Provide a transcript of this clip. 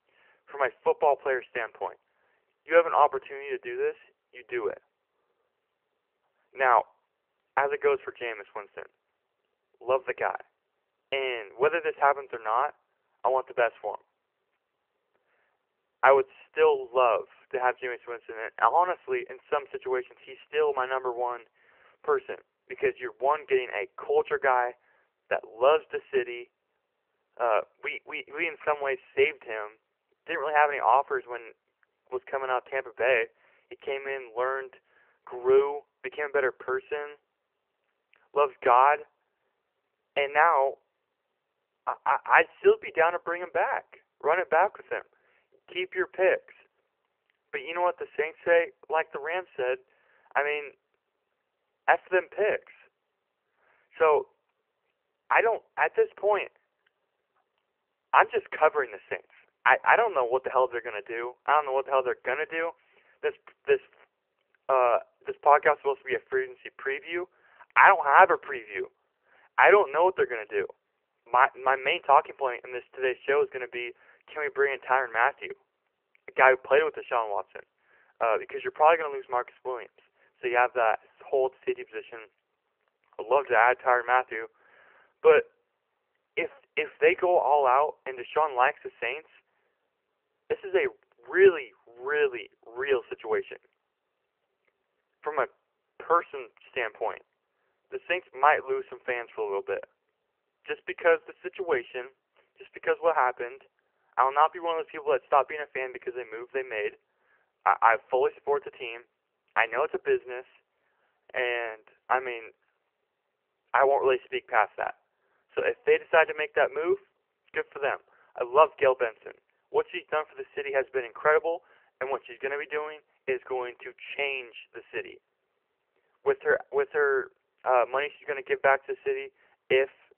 From a football player standpoint, you have an opportunity to do this. You do it. Now, as it goes for Jameis Winston, love the guy, and whether this happens or not. I want the best for him. I would still love to have Jimmy Swinson. And honestly, in some situations, he's still my number one person. Because you're one getting a culture guy that loves the city. Uh, we, we, we in some ways saved him. Didn't really have any offers when he was coming out of Tampa Bay. He came in, learned, grew, became a better person, loves God, and now. I'd still be down to bring him back. Run it back with him. Keep your picks. But you know what the Saints say? Like the Rams said. I mean, F them picks. So I don't at this point I'm just covering the Saints. I, I don't know what the hell they're gonna do. I don't know what the hell they're gonna do. This this uh this podcast is supposed to be a frequency preview. I don't have a preview. I don't know what they're gonna do. My, my main talking point in this today's show is going to be: Can we bring in Tyron Matthew, a guy who played with Deshaun Watson? Uh, because you're probably going to lose Marcus Williams, so you have that hole at the safety position. I'd love to add Tyron Matthew, but if if they go all out and Deshaun likes the Saints, this is a really, really real situation. From a person standpoint, the Saints might lose some fans for a little bit. Just because the situation, just because what happened, I will not be one of those people that stop being a fan because a the move they made. I, I fully support the team. I know it's a business. And, I mean, I won't really speak past that. So, if they decide to make that move, good for them. I love Gail Benson. What she's done for the city has been incredible. And what she's going to be doing is going to change the city. With her, with her uh, money, she's going to give back to the city if...